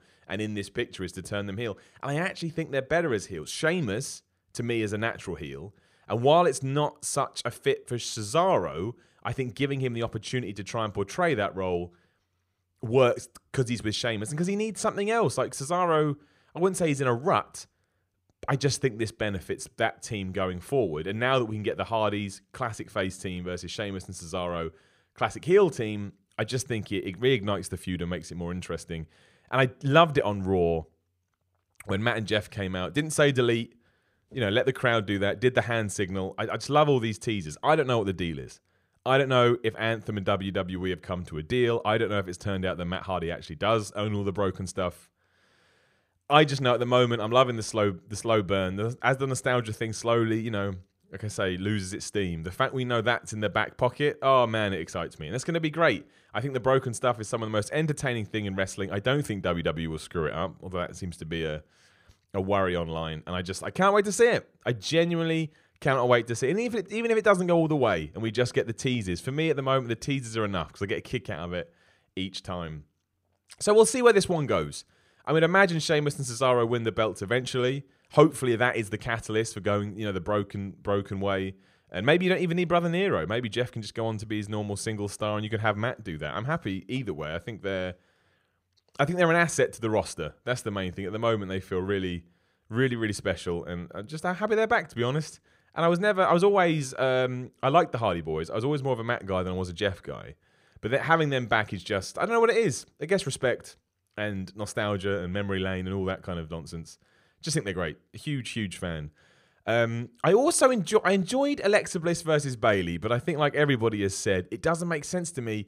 and in this picture is to turn them heel. And I actually think they're better as heels. Seamus, to me, is a natural heel. And while it's not such a fit for Cesaro, I think giving him the opportunity to try and portray that role works because he's with Seamus and because he needs something else. Like Cesaro, I wouldn't say he's in a rut. I just think this benefits that team going forward. And now that we can get the Hardys classic face team versus Sheamus and Cesaro classic heel team, I just think it reignites the feud and makes it more interesting. And I loved it on Raw when Matt and Jeff came out. Didn't say delete, you know, let the crowd do that, did the hand signal. I, I just love all these teasers. I don't know what the deal is. I don't know if Anthem and WWE have come to a deal. I don't know if it's turned out that Matt Hardy actually does own all the broken stuff. I just know at the moment, I'm loving the slow the slow burn. As the nostalgia thing slowly, you know, like I say, loses its steam. The fact we know that's in the back pocket, oh man, it excites me. And it's going to be great. I think the broken stuff is some of the most entertaining thing in wrestling. I don't think WWE will screw it up, although that seems to be a a worry online. And I just, I can't wait to see it. I genuinely cannot wait to see it. And even if it, even if it doesn't go all the way and we just get the teasers, for me at the moment, the teases are enough because I get a kick out of it each time. So we'll see where this one goes. I mean, imagine Sheamus and Cesaro win the belt eventually. Hopefully that is the catalyst for going, you know, the broken, broken way. And maybe you don't even need brother Nero. Maybe Jeff can just go on to be his normal single star and you can have Matt do that. I'm happy either way. I think they're, I think they're an asset to the roster. That's the main thing. At the moment, they feel really, really, really special. And I'm just happy they're back, to be honest. And I was never, I was always, um, I liked the Hardy boys. I was always more of a Matt guy than I was a Jeff guy. But that having them back is just, I don't know what it is. I guess respect. And nostalgia and memory lane and all that kind of nonsense. Just think they're great. A huge, huge fan. Um, I also enjoy. I enjoyed Alexa Bliss versus Bailey, but I think like everybody has said, it doesn't make sense to me